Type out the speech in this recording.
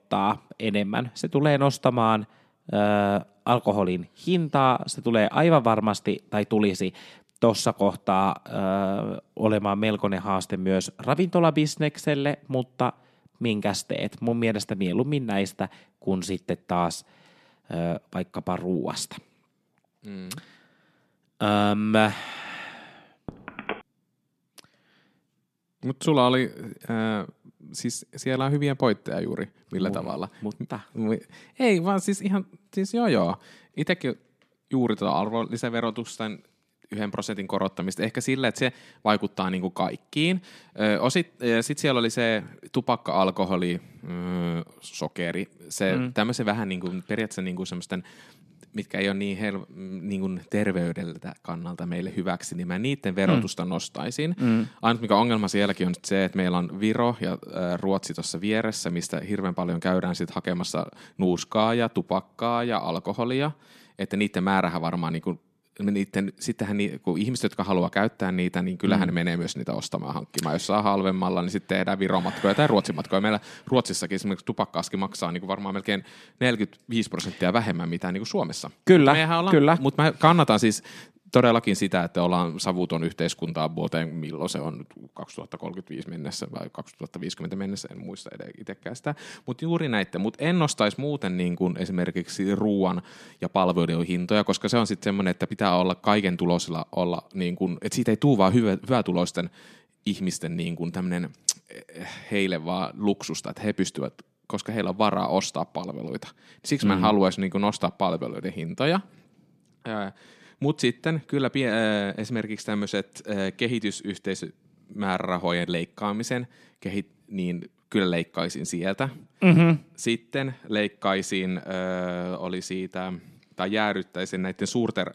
enemmän. Se tulee nostamaan äh, Alkoholin hintaa. Se tulee aivan varmasti tai tulisi tuossa kohtaa ö, olemaan melkoinen haaste myös ravintolabisnekselle. Mutta minkästeet teet? Mun mielestä mieluummin näistä kuin sitten taas ö, vaikkapa ruuasta. Mm. Mutta sulla oli. Ö... Siis siellä on hyviä poitteja juuri millä Mut, tavalla. Mutta? Ei vaan siis ihan, siis joo joo. Itsekin juuri tuota arvonlisäverotusten yhden prosentin korottamista. Ehkä sillä, että se vaikuttaa niin kuin kaikkiin. Sitten sit siellä oli se tupakka-alkoholi-sokeri. Mm, se mm. tämmöisen vähän niin kuin, periaatteessa niin kuin semmoisten mitkä ei ole niin, hel- niin kuin terveydeltä kannalta meille hyväksi, niin mä niiden verotusta mm. nostaisin. Mm. Ainoa, mikä ongelma sielläkin on se, että meillä on Viro ja Ruotsi tuossa vieressä, mistä hirveän paljon käydään sit hakemassa nuuskaa ja tupakkaa ja alkoholia. että Niiden määrähän varmaan... Niin kuin sittenhän ihmiset, jotka haluaa käyttää niitä, niin kyllähän ne mm. menee myös niitä ostamaan hankkimaan. Jos saa halvemmalla, niin sitten tehdään viromatkoja tai ruotsimatkoja. Meillä Ruotsissakin esimerkiksi tupakkaaski maksaa varmaan melkein 45 prosenttia vähemmän mitä Suomessa. Kyllä, kyllä. Mutta mä kannatan siis todellakin sitä, että ollaan savuton yhteiskuntaa vuoteen, milloin se on nyt 2035 mennessä vai 2050 mennessä, en muista itsekään sitä, mutta juuri näitä, mutta en nostaisi muuten niinku esimerkiksi ruoan ja palveluiden hintoja, koska se on sitten semmoinen, että pitää olla kaiken tulosilla, olla niinku, että siitä ei tule vaan hyvä, ihmisten niin heille vaan luksusta, että he pystyvät koska heillä on varaa ostaa palveluita. Siksi mä mm. haluaisin niinku nostaa palveluiden hintoja. Ja. Mutta sitten kyllä pie- äh, esimerkiksi tämmöiset äh, kehitysyhteisömäärärahojen leikkaamisen, kehi- niin kyllä leikkaisin sieltä. Mm-hmm. Sitten leikkaisin äh, oli siitä, tai jäädyttäisin näiden suurten